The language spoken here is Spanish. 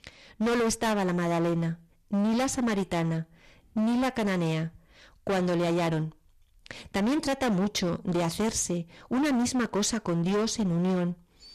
No lo estaba la Madalena, ni la Samaritana, ni la Cananea. Cuando le hallaron también trata mucho de hacerse una misma cosa con Dios en unión.